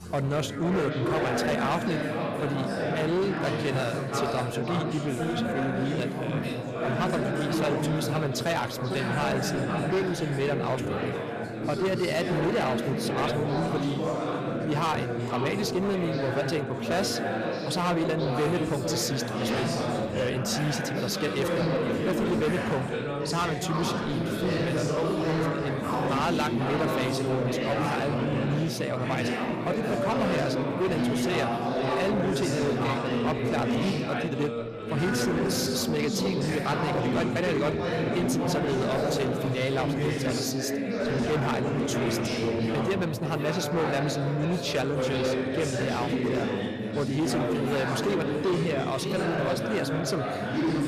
og den også udnytter, at den kommer i tre afsnit, fordi alle, der kender til dramaturgi, de vil selvfølgelig vide, at øh, når man har dramaturgi, så, er det, så har man en treaktsmodel, man har altid en begyndelse, en middag og en afslutning. Og det er det er et midteafsnit, så meget som muligt, fordi vi har en dramatisk indledning, hvor vi er på plads, og så har vi et eller andet vendepunkt til sidst, hvor der er sådan et, øh, en teaser til, hvad der sker efter. Og efter det vendepunkt, så har man typisk i en film eller en bog, har man sådan en, en meget lang midterfase, hvor man skal opklare alle mulige minisager undervejs. Og det, der, der kommer her, altså de begynder at introducere alle mulige ting, der går galt, og man dit og dit og dit, for hele tiden smækker tingene i en ny retning, og det gør den rigtig, rigtig godt, indtil den så leder op til finaleafsnittet til allersidst som igen har et nyt twist. Men det er, at man sådan har en masse små, nærmest mini-challenges igennem det her afsnit her, hvor de hele tiden finder ud af, at måske var det det her, og så finder man ud af, at der var også det her, så man ligesom